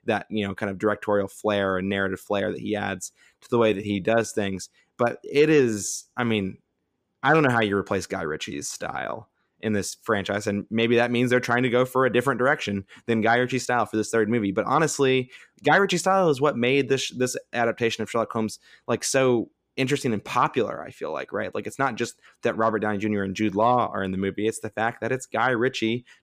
that you know kind of directorial flair and narrative flair that he adds to the way that he does things. But it is, I mean, I don't know how you replace Guy Ritchie's style in this franchise. And maybe that means they're trying to go for a different direction than Guy Ritchie style for this third movie. But honestly, Guy Ritchie style is what made this, this adaptation of Sherlock Holmes like so interesting and popular. I feel like, right. Like it's not just that Robert Downey Jr. And Jude Law are in the movie. It's the fact that it's Guy Ritchie